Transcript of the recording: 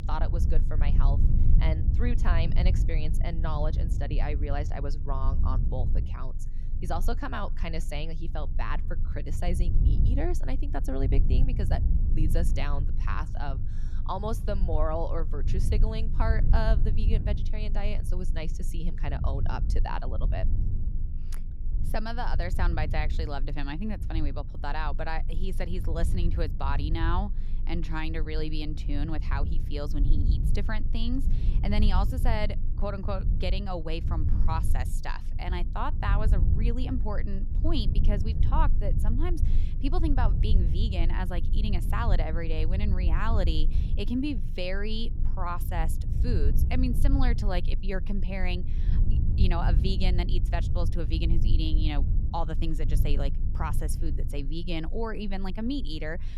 thought it was good for my health and through time and experience and knowledge and study i realized i was wrong on both accounts he's also come out kind of saying that he felt bad for criticizing meat eaters and i think that's a really big thing because that leads us down the path of almost the moral or virtue signaling part of the vegan vegetarian diet and so it was nice to see him kind of own up to that a little bit some of the other sound bites I actually loved of him. I think that's funny we both pulled that out, but I, he said he's listening to his body now and trying to really be in tune with how he feels when he eats different things. And then he also said, Quote unquote, getting away from processed stuff. And I thought that was a really important point because we've talked that sometimes people think about being vegan as like eating a salad every day, when in reality, it can be very processed foods. I mean, similar to like if you're comparing, you know, a vegan that eats vegetables to a vegan who's eating, you know, all the things that just say like processed food that say vegan or even like a meat eater